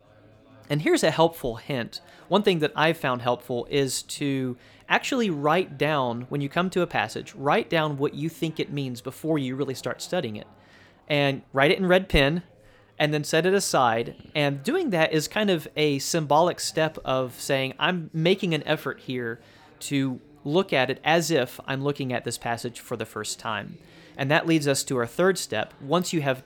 And here's a helpful hint. One thing that I've found helpful is to actually write down when you come to a passage, write down what you think it means before you really start studying it. And write it in red pen and then set it aside. And doing that is kind of a symbolic step of saying, I'm making an effort here to look at it as if I'm looking at this passage for the first time. And that leads us to our third step. Once you have